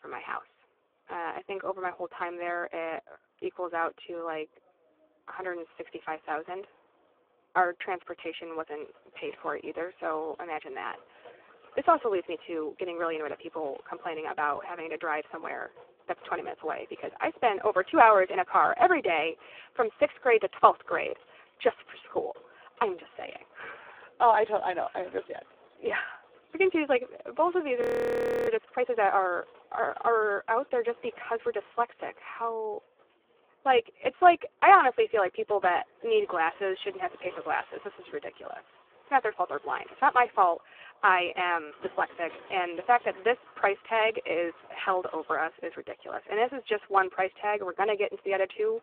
my house. Uh, I think over my whole time there, it equals out to like 165,000. Our transportation wasn't paid for either, so imagine that. This also leads me to getting really annoyed at people complaining about having to drive somewhere that's 20 minutes away because I spend over 2 hours in a car every day from 6th grade to 12th grade just for school. I'm just saying. Oh, I told, I know I understand. Yeah. we're to these like both of these are just prices that are are, are out there just because we're dyslexic. How like, it's like, I honestly feel like people that need glasses shouldn't have to pay for glasses. This is ridiculous. It's not their fault they're blind. It's not my fault I am dyslexic. And the fact that this price tag is held over us is ridiculous. And this is just one price tag. We're going to get into the other two